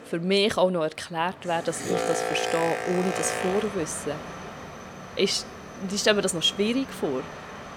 für mich auch noch erklärt werden, dass ich das verstehe, ohne das Vorwissen. Ist mir das noch schwierig vor?